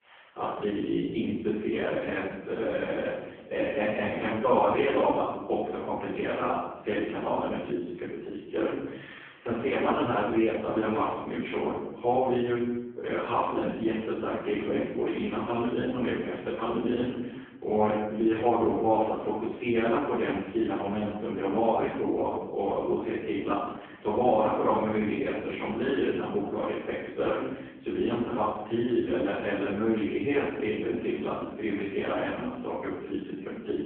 att vi inte ser ett, eh, en, en fördel av att också och komplettera säljkanalen med fysiska butiker. Sen ser man den här resan vi har haft nu, så har vi ju haft en jättestark tillväxt både innan pandemin och nu efter pandemin. Och vi har då valt att fokusera på den fina momentum vi har varit på och, och, och se till att ta vara på de möjligheter som blir när bolaget växer. Så vi har inte haft tid eller, eller möjlighet till, till att prioritera även att starta upp fysiska